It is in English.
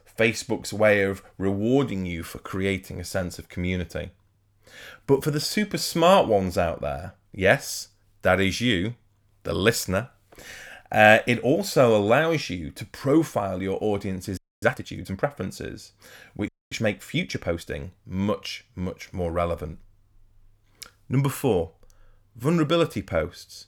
Facebook's way of rewarding you for creating a sense of community. But for the super smart ones out there, yes, that is you, the listener. Uh, it also allows you to profile your audience's attitudes and preferences, which make future posting much, much more relevant. Number four, vulnerability posts.